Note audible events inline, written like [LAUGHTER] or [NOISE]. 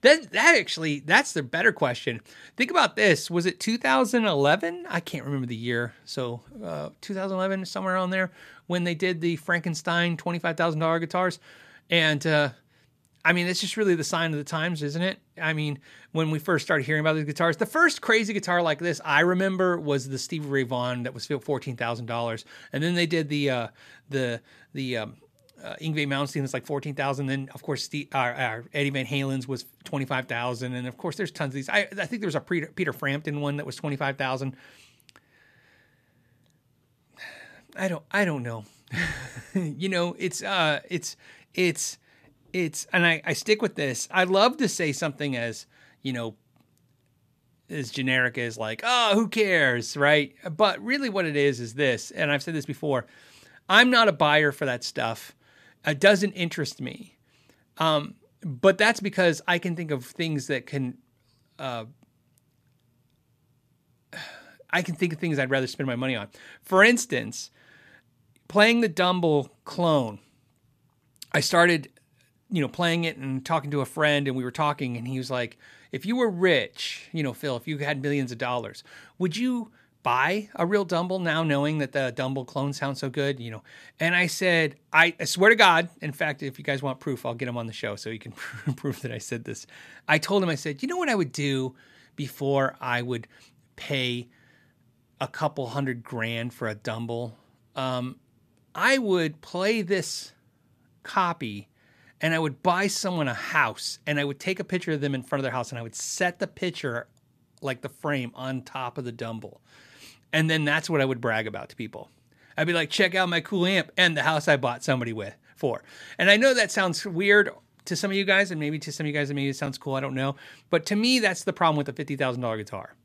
that, that actually that's the better question think about this was it 2011 i can't remember the year so uh 2011 somewhere around there when they did the frankenstein $25,000 guitars and uh I mean, it's just really the sign of the times, isn't it? I mean, when we first started hearing about these guitars, the first crazy guitar like this I remember was the Steve Ray Vaughan that was filled fourteen thousand dollars, and then they did the uh, the the um, uh, that's like fourteen thousand. Then, of course, Steve, uh, uh, Eddie Van Halen's was twenty five thousand, and of course, there's tons of these. I, I think there was a Peter, Peter Frampton one that was twenty five thousand. I don't. I don't know. [LAUGHS] you know, it's uh, it's it's. It's and I, I stick with this. I love to say something as you know, as generic as, like, oh, who cares? Right. But really, what it is is this, and I've said this before I'm not a buyer for that stuff, it doesn't interest me. Um, but that's because I can think of things that can, uh, I can think of things I'd rather spend my money on. For instance, playing the Dumble clone, I started you know playing it and talking to a friend and we were talking and he was like if you were rich you know phil if you had millions of dollars would you buy a real dumble now knowing that the dumble clone sounds so good you know and i said I, I swear to god in fact if you guys want proof i'll get him on the show so you can [LAUGHS] prove that i said this i told him i said you know what i would do before i would pay a couple hundred grand for a dumble um, i would play this copy and I would buy someone a house, and I would take a picture of them in front of their house, and I would set the picture, like the frame, on top of the dumble, and then that's what I would brag about to people. I'd be like, "Check out my cool amp and the house I bought somebody with for." And I know that sounds weird to some of you guys, and maybe to some of you guys, and maybe it sounds cool. I don't know, but to me, that's the problem with a fifty thousand dollar guitar.